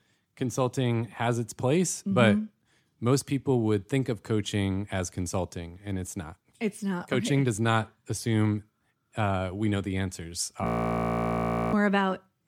Consulting has its place, Mm -hmm. but most people would think of coaching as consulting, and it's not. It's not. Coaching does not assume uh, we know the answers off more about